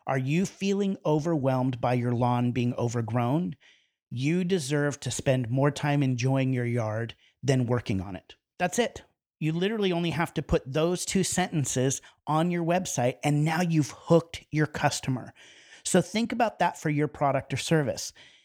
are you feeling overwhelmed by your lawn being overgrown you deserve to spend more time enjoying your yard than working on it that's it you literally only have to put those two sentences on your website and now you've hooked your customer. So think about that for your product or service.